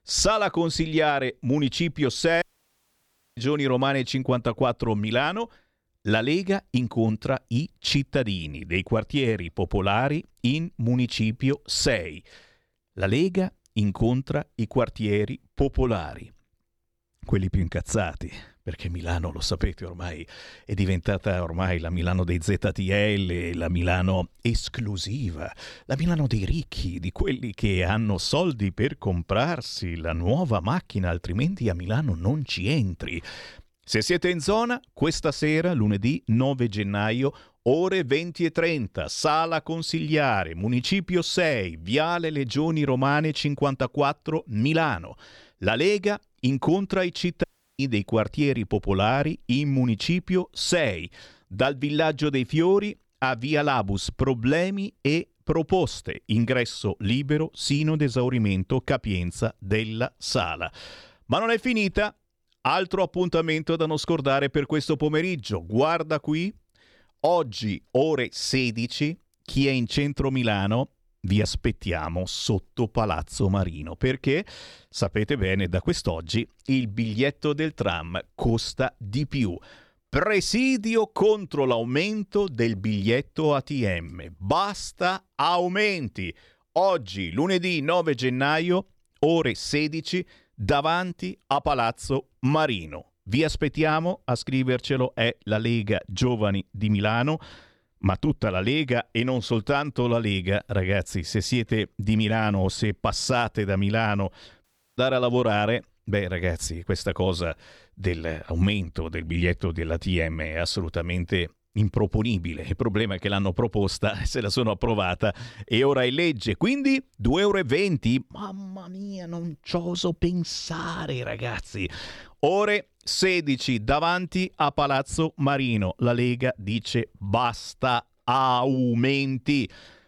Sala Consigliare Municipio 6, Legioni Romane 54 Milano, la Lega incontra i cittadini dei quartieri popolari in Municipio 6. La Lega incontra i quartieri popolari. Quelli più incazzati perché Milano, lo sapete ormai, è diventata ormai la Milano dei ZTL, la Milano esclusiva, la Milano dei ricchi, di quelli che hanno soldi per comprarsi la nuova macchina, altrimenti a Milano non ci entri. Se siete in zona, questa sera, lunedì 9 gennaio, ore 20.30, sala consigliare, municipio 6, Viale Legioni Romane 54, Milano, la Lega... Incontra i cittadini dei quartieri popolari in municipio 6. Dal villaggio dei fiori a Via Labus Problemi e Proposte. Ingresso libero sino ad esaurimento. Capienza della sala. Ma non è finita. Altro appuntamento da non scordare per questo pomeriggio. Guarda qui, oggi ore 16. Chi è in centro Milano? Vi aspettiamo sotto Palazzo Marino perché sapete bene da quest'oggi il biglietto del tram costa di più. Presidio contro l'aumento del biglietto ATM. Basta aumenti. Oggi lunedì 9 gennaio ore 16 davanti a Palazzo Marino. Vi aspettiamo a scrivercelo è la Lega Giovani di Milano. Ma tutta la Lega e non soltanto la Lega, ragazzi. Se siete di Milano o se passate da Milano andare a lavorare, beh ragazzi, questa cosa dell'aumento del biglietto della TM è assolutamente. Improponibile, il problema è che l'hanno proposta e se la sono approvata e ora è legge, quindi 2,20 euro. Mamma mia, non ci oso pensare, ragazzi. Ore 16, davanti a Palazzo Marino, la Lega dice basta, aumenti.